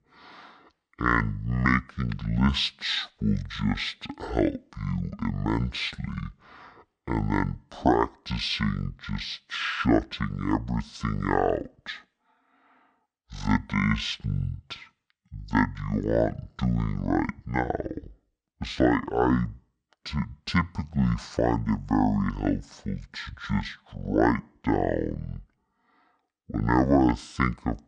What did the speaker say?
and making lists will just help you immensely and then practicing just shutting everything out that isn't that you aren't doing right now it's like i t- typically find it very helpful to just write down whenever i think